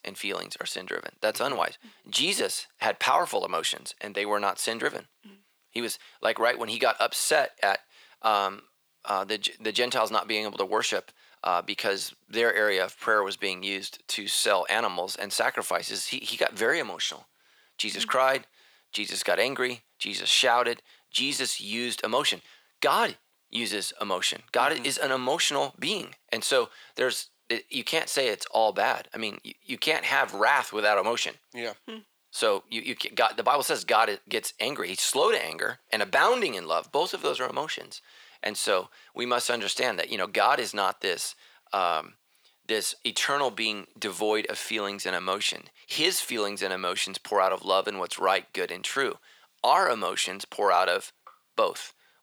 and feelings are sin driven. That's unwise. Mm-hmm. Jesus had powerful emotions and they were not sin driven. Mm-hmm. He was like, right when he got upset at um, uh, the the Gentiles not being able to worship uh, because their area of prayer was being used to sell animals and sacrifices, he, he got very emotional. Jesus mm-hmm. cried. Jesus got angry. Jesus shouted. Jesus used emotion. God. Uses emotion. God mm-hmm. is an emotional being, and so there's you can't say it's all bad. I mean, you can't have wrath without emotion. Yeah. Hmm. So you you God. The Bible says God gets angry. He's slow to anger and abounding in love. Both of those are emotions, and so we must understand that you know God is not this um, this eternal being devoid of feelings and emotion. His feelings and emotions pour out of love and what's right, good, and true. Our emotions pour out of both